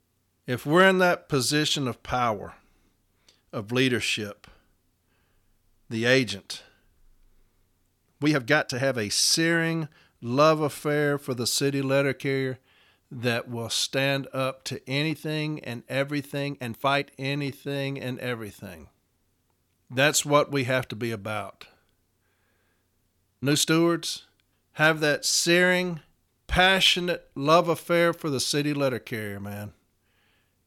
If we're in that position of power, of leadership, the agent, we have got to have a searing. Love affair for the city letter carrier that will stand up to anything and everything and fight anything and everything. That's what we have to be about. New stewards have that searing, passionate love affair for the city letter carrier, man.